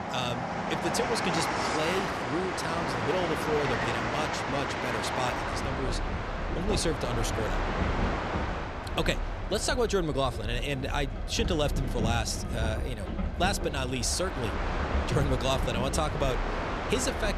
if the Timberwolves can just play through towns in the middle of the floor, they'll be in a much, much better spot. And these numbers only serve to underscore that. Okay, let's talk about Jordan McLaughlin. And, and I shouldn't have left him for last, uh, you know, last but not least, certainly Jordan McLaughlin. I want to talk about his